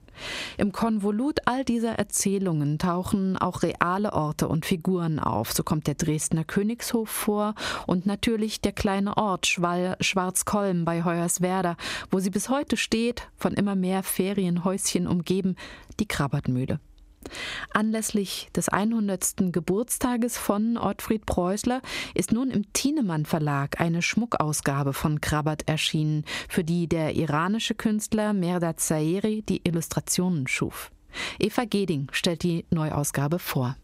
Im Konvolut all dieser Erzählungen tauchen auch reale Orte und Figuren auf, so kommt der Dresdner Königshof vor und natürlich der kleine Ort Schwall Schwarzkolm bei Heuerswerder, wo sie bis heute steht, von immer mehr Ferienhäuschen umgeben, die Krabbertmühle. Anlässlich des 100. Geburtstages von Ortfried Preußler ist nun im Thienemann Verlag eine Schmuckausgabe von Krabat erschienen, für die der iranische Künstler Merda Zaeri die Illustrationen schuf. Eva Geding stellt die Neuausgabe vor.